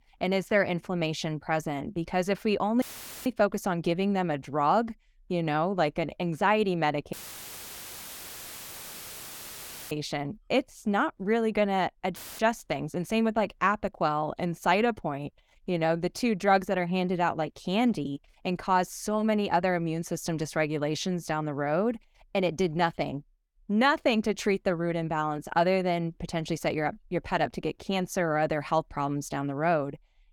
and is there inflammation present? Because if we only focus on giving them a drug, you know, like an anxiety medication, it's not really gonna adjust things. And same with like Apoquel and Cytopoint, you know, the two drugs that are handed out like candy and cause so many other immune system dysregulations down the road, and it did nothing, nothing to treat the root imbalance other than potentially set your your pet up to get cancer or other health problems down the road.